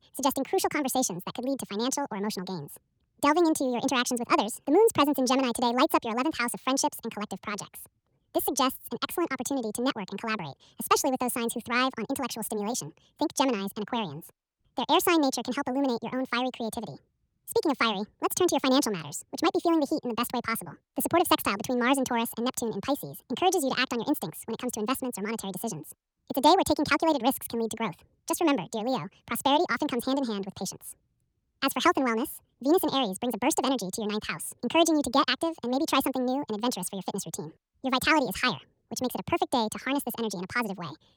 suggesting crucial conversations that could lead to financial or emotional gains. Delving into your interactions with others, the moon's presence in Gemini today lights up your 11th house of friendships and collective projects. This suggests an excellent opportunity to network and collaborate, especially with those signs who thrive on intellectual stimulation, think Geminis and Aquarians. Their air sign nature can help illuminate your own fiery creativity. Speaking of fiery, Let's turn to your financial matters, which might be feeling the heat in the best way possible. The supportive sextile between Mars in Taurus and Neptune in Pisces encourages you to act on your instincts when it comes to investments or monetary decisions. It's a day where taking calculated risks can lead to growth. Just remember, dear Leo, prosperity often comes hand in hand with patience. As for health and wellness, Venus in Aries brings a burst of energy to your ninth house, encouraging you to get active and maybe try something new and adventurous for your fitness routine. Your vitality is higher, which makes it a perfect day to harness this energy in a positive way.